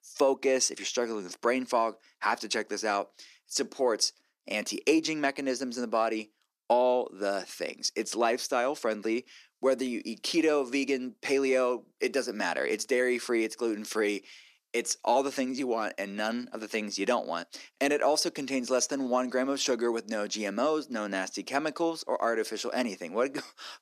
focus. If you're struggling with brain fog, have to check this out. It supports anti aging mechanisms in the body, all the things. It's lifestyle friendly. Whether you eat keto, vegan, paleo, it doesn't matter. It's dairy free, it's gluten free. It's all the things you want and none of the things you don't want. And it also contains less than one gram of sugar with no GMOs, no nasty chemicals, or artificial anything. What,